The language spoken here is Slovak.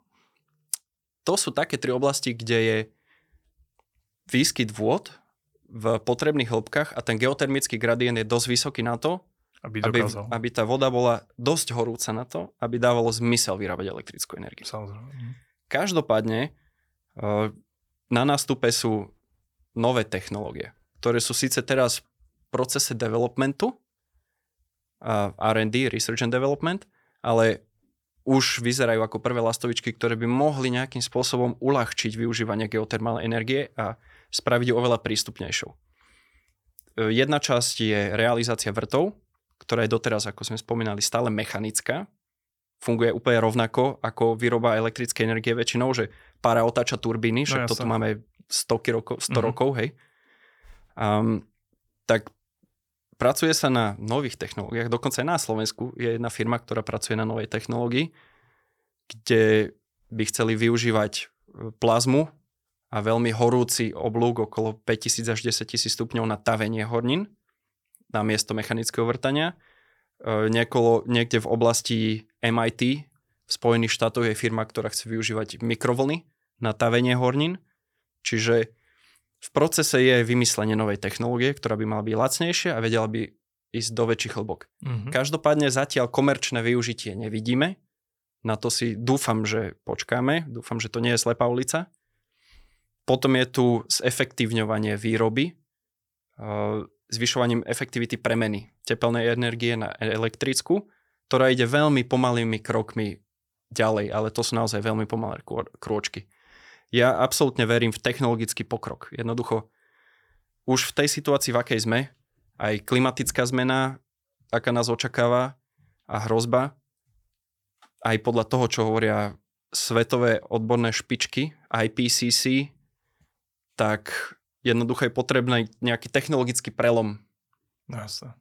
To sú také tri oblasti, kde je výskyt vôd v potrebných hĺbkach a ten geotermický gradient je dosť vysoký na to, aby, aby, aby, tá voda bola dosť horúca na to, aby dávalo zmysel vyrábať elektrickú energiu. Samozrejme. Každopádne uh, na nástupe sú nové technológie, ktoré sú síce teraz v procese developmentu, uh, R&D, research and development, ale už vyzerajú ako prvé lastovičky, ktoré by mohli nejakým spôsobom uľahčiť využívanie geotermálnej energie a spraviť ju oveľa prístupnejšou. Jedna časť je realizácia vrtov, ktorá je doteraz, ako sme spomínali, stále mechanická, funguje úplne rovnako, ako výroba elektrické energie väčšinou, že para otáča turbíny, však toto no ja tu máme roko, 100 mm-hmm. rokov, hej. Um, tak... Pracuje sa na nových technológiách, dokonca aj na Slovensku je jedna firma, ktorá pracuje na novej technológii, kde by chceli využívať plazmu a veľmi horúci oblúk okolo 5000 až 10000 stupňov na tavenie hornín na miesto mechanického vrtania. Niekde v oblasti MIT v Spojených štátoch je firma, ktorá chce využívať mikrovlny na tavenie hornín, čiže... V procese je vymyslenie novej technológie, ktorá by mala byť lacnejšia a vedela by ísť do väčších hĺbok. Mm-hmm. Každopádne zatiaľ komerčné využitie nevidíme, na to si dúfam, že počkáme, dúfam, že to nie je slepá ulica. Potom je tu zefektívňovanie výroby, uh, zvyšovaním efektivity premeny teplnej energie na elektrickú, ktorá ide veľmi pomalými krokmi ďalej, ale to sú naozaj veľmi pomalé krôčky. Ja absolútne verím v technologický pokrok. Jednoducho, už v tej situácii, v akej sme, aj klimatická zmena, aká nás očakáva a hrozba, aj podľa toho, čo hovoria svetové odborné špičky IPCC, tak jednoducho je potrebné nejaký technologický prelom, no,